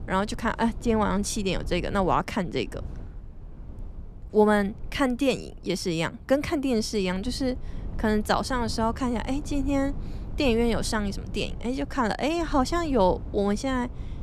，然后就看啊，今天晚上七点有这个，那我要看这个。我们看电影也是一样，跟看电视一样，就是。可能早上的时候看一下，哎、欸，今天电影院有上映什么电影？哎、欸，就看了，哎、欸，好像有我们现在